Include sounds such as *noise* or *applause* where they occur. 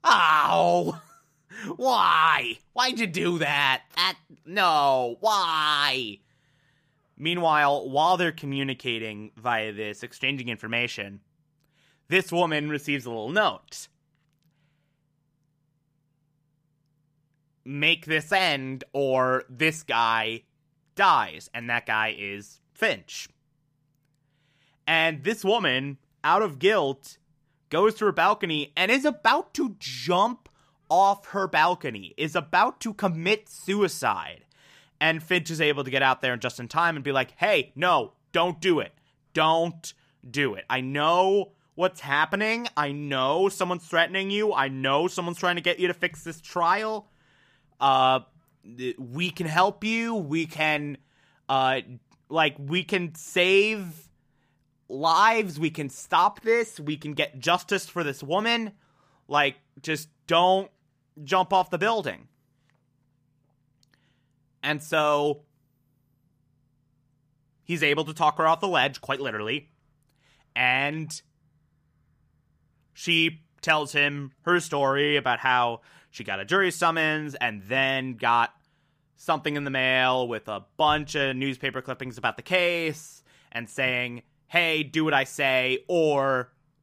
Oh. *laughs* why? Why'd you do that? That no, why? Meanwhile, while they're communicating via this, exchanging information, this woman receives a little note. Make this end or this guy dies, and that guy is Finch. And this woman, out of guilt, goes to her balcony and is about to jump off her balcony, is about to commit suicide. And Finch is able to get out there just in time and be like, hey, no, don't do it. Don't do it. I know what's happening. I know someone's threatening you. I know someone's trying to get you to fix this trial. Uh, We can help you. We can, uh, like, we can save lives. We can stop this. We can get justice for this woman. Like, just don't jump off the building. And so he's able to talk her off the ledge, quite literally. And she tells him her story about how she got a jury summons and then got something in the mail with a bunch of newspaper clippings about the case and saying, hey, do what I say or